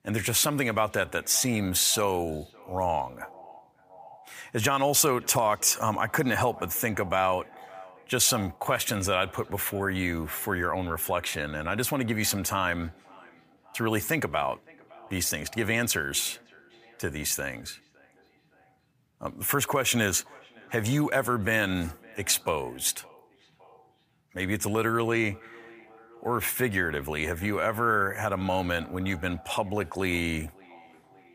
And there's just something about that that seems so wrong. As John also talked, um, I couldn't help but think about just some questions that I'd put before you for your own reflection. And I just want to give you some time to really think about these things, to give answers. To these things. Um, the first question is Have you ever been exposed? Maybe it's literally or figuratively. Have you ever had a moment when you've been publicly